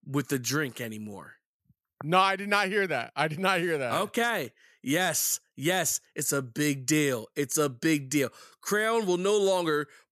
with the drink anymore? No, I did not hear that. I did not hear that. Okay. Yes, yes, it's a big deal. It's a big deal. Crown will no longer